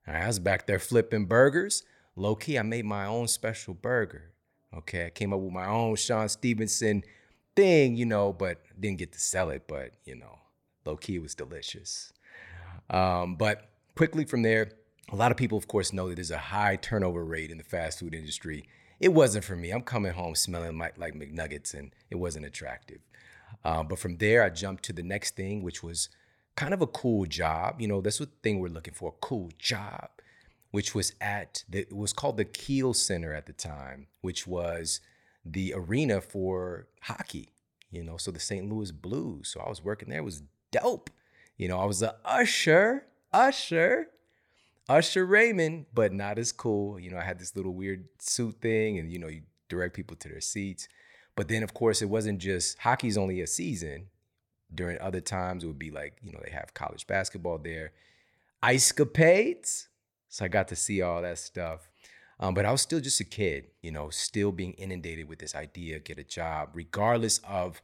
right, i was back there flipping burgers low key i made my own special burger okay i came up with my own sean stevenson thing you know but didn't get to sell it but you know low-key was delicious um, but quickly from there a lot of people of course know that there's a high turnover rate in the fast food industry it wasn't for me i'm coming home smelling like like mcnuggets and it wasn't attractive um, but from there i jumped to the next thing which was kind of a cool job you know that's the thing we're looking for a cool job which was at the it was called the keel center at the time which was the arena for hockey, you know. So the St. Louis Blues. So I was working there, it was dope. You know, I was a Usher, Usher, Usher Raymond, but not as cool. You know, I had this little weird suit thing, and you know, you direct people to their seats. But then, of course, it wasn't just hockey's only a season. During other times, it would be like, you know, they have college basketball there, ice So I got to see all that stuff. Um, but I was still just a kid, you know, still being inundated with this idea: get a job, regardless of